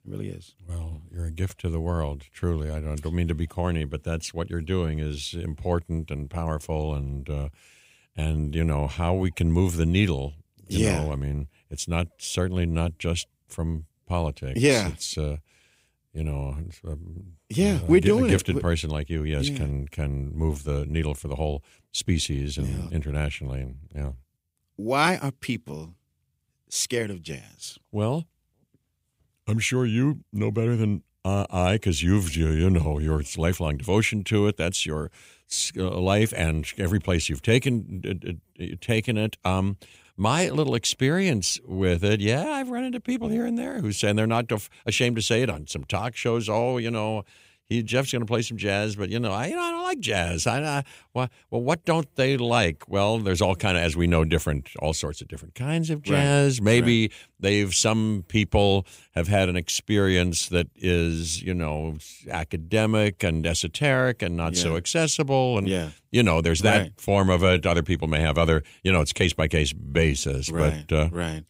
It really is. Well, you're a gift to the world, truly. I don't mean to be corny, but that's what you're doing is important and powerful, and uh, and you know how we can move the needle. You yeah, know? I mean, it's not certainly not just from politics. Yeah. It's, uh, you know, um, yeah, uh, we're doing a gifted it. We're, person like you. Yes, yeah. can can move the needle for the whole species and yeah. internationally. And, yeah. Why are people scared of jazz? Well, I'm sure you know better than I, because you've you know your lifelong devotion to it. That's your life, and every place you've taken uh, uh, taken it. Um. My little experience with it, yeah, I've run into people here and there who say they're not ashamed to say it on some talk shows. Oh, you know. Jeff's going to play some jazz, but you know, I, you know, I don't like jazz. I, I well, what don't they like? Well, there's all kind of, as we know, different, all sorts of different kinds of jazz. Right. Maybe right. they've some people have had an experience that is, you know, academic and esoteric and not yeah. so accessible. And yeah. you know, there's that right. form of it. Other people may have other. You know, it's case by case basis. Right. But uh,